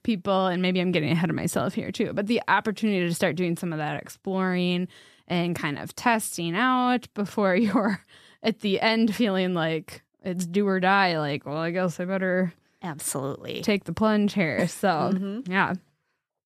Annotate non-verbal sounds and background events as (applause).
people, and maybe I'm getting ahead of myself here too, but the opportunity to start doing some of that exploring and kind of testing out before you're. At the end, feeling like it's do or die. Like, well, I guess I better absolutely take the plunge here. So, (laughs) mm-hmm. yeah.